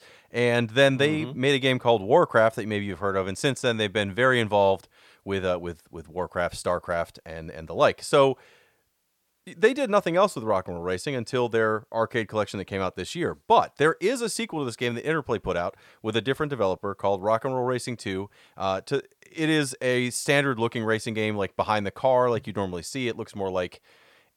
and then they mm-hmm. made a game called warcraft that maybe you've heard of and since then they've been very involved with uh, with with warcraft starcraft and and the like so they did nothing else with rock and roll racing until their arcade collection that came out this year but there is a sequel to this game that interplay put out with a different developer called rock and roll racing 2 uh, to, it is a standard looking racing game like behind the car like you normally see it looks more like